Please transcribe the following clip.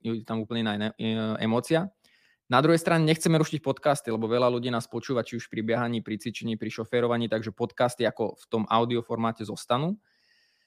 je, je tam úplne iná emócia. Na druhej strane nechceme rušiť podcasty, lebo veľa ľudí nás počúva či už pri behaní pri cvičení, pri šoferovaní, takže podcasty ako v tom audioformáte zostanú.